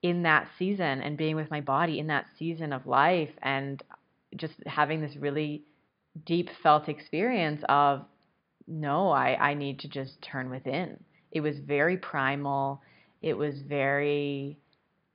in that season and being with my body in that season of life and just having this really deep felt experience of no i i need to just turn within it was very primal it was very